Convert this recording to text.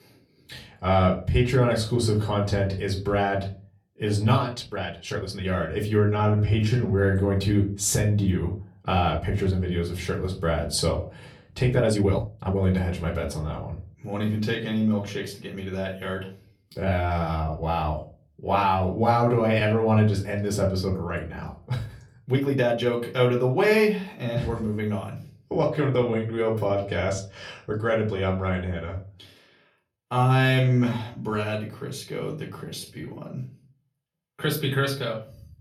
Uh, Patreon exclusive content is Brad, is not Brad shirtless in the yard. If you are not a patron, we're going to send you uh, pictures and videos of shirtless Brad. So take that as you will. I'm willing to hedge my bets on that one. Won't even take any milkshakes to get me to that yard. Uh, wow. Wow. Wow. Do I ever want to just end this episode right now? Weekly dad joke out of the way, and we're moving on. Welcome to the Winged Wheel podcast. Regrettably, I'm Ryan Hanna. I'm Brad Crisco, the crispy one. Crispy Crisco.